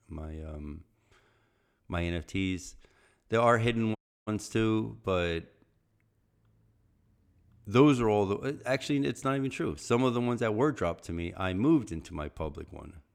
my um my n f t s there are hidden ones too, but those are all the actually it's not even true some of the ones that were dropped to me, I moved into my public one,